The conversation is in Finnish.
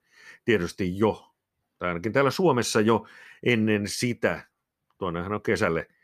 tietysti jo, tai ainakin täällä Suomessa jo ennen sitä, tuonnehan on kesälle,